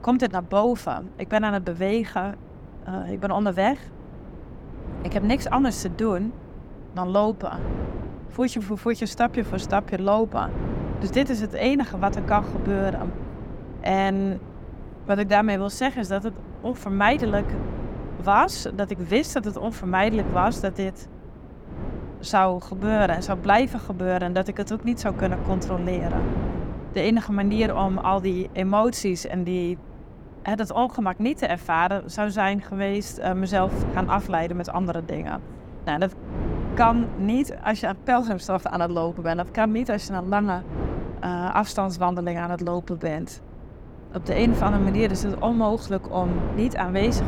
komt dit naar boven. Ik ben aan het bewegen. Uh, ik ben onderweg. Ik heb niks anders te doen dan lopen. Voetje voor voetje, stapje voor stapje lopen. Dus dit is het enige wat er kan gebeuren. En wat ik daarmee wil zeggen is dat het onvermijdelijk was, dat ik wist dat het onvermijdelijk was dat dit zou gebeuren en zou blijven gebeuren, en dat ik het ook niet zou kunnen controleren. De enige manier om al die emoties en die het ongemak niet te ervaren zou zijn geweest uh, mezelf gaan afleiden met andere dingen. Nou, dat kan niet als je een aan pelgrimsstaf aan het lopen bent. Dat kan niet als je een lange uh, afstandswandeling aan het lopen bent. Op de een of andere manier is het onmogelijk om niet